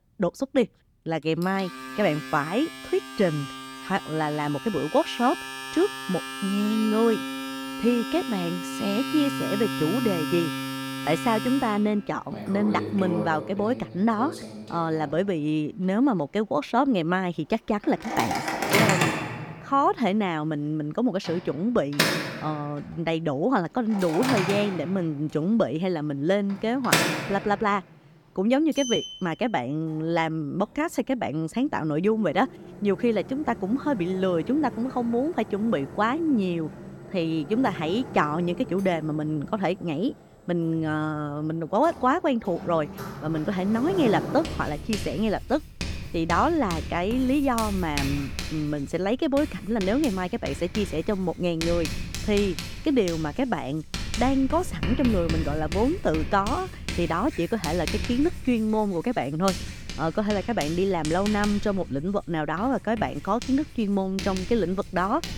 đột xuất đi là ngày mai các bạn phải thuyết trình hoặc là làm một cái buổi workshop trước một ngàn người thì các bạn sẽ chia sẻ về chủ đề gì? Tại sao chúng ta nên chọn, nên đặt mình vào cái bối cảnh đó? là bởi vì nếu mà một cái workshop ngày mai thì chắc chắn là các bạn sẽ khó thể nào mình mình có một cái sự chuẩn bị đầy đủ Hoặc là có đủ thời gian để mình chuẩn bị hay là mình lên kế hoạch bla bla bla. Cũng giống như cái việc mà các bạn làm podcast hay các bạn sáng tạo nội dung vậy đó, nhiều khi là chúng ta cũng hơi bị lười, chúng ta cũng không muốn phải chuẩn bị quá nhiều thì chúng ta hãy chọn những cái chủ đề mà mình có thể nghĩ mình uh, mình quá quá quen thuộc rồi và mình có thể nói ngay lập tức hoặc là chia sẻ ngay lập tức thì đó là cái lý do mà mình sẽ lấy cái bối cảnh là nếu ngày mai các bạn sẽ chia sẻ cho một ngàn người thì cái điều mà các bạn đang có sẵn trong người mình gọi là vốn tự có thì đó chỉ có thể là cái kiến thức chuyên môn của các bạn thôi uh, có thể là các bạn đi làm lâu năm trong một lĩnh vực nào đó và các bạn có kiến thức chuyên môn trong cái lĩnh vực đó